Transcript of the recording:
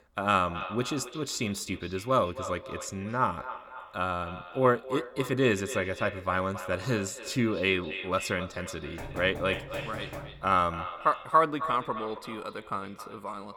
Um, which is which seems stupid as well because like it's not, um, or it, if it is, it's like a type of violence that is to a lesser intensity, right? Like right, um, hardly comparable to other kinds of